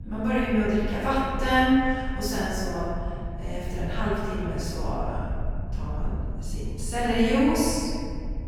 Man börjar ju med att dricka vatten och sen så efter en halvtimme så tar man sin selleri juice.